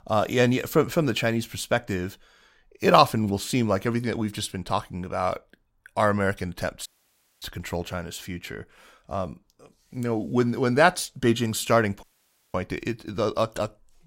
uh yeah, and yet from from the chinese perspective it often will seem like everything that we've just been talking about are american attempts to control china's future um, you know when when that's beijing's starting point it, it the, a, a